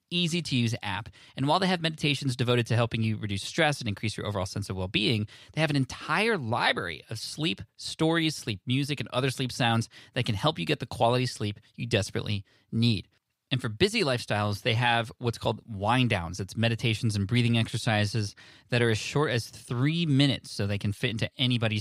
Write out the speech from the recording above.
easy to use app. And while they have meditations devoted to helping you reduce stress and increase your overall sense of well being, they have an entire library of sleep stories, sleep music, and other sleep sounds that can help you get the quality sleep you desperately need. And for busy lifestyles, they have what's called wind downs. It's meditations and breathing exercises that are as short as three minutes so they can fit into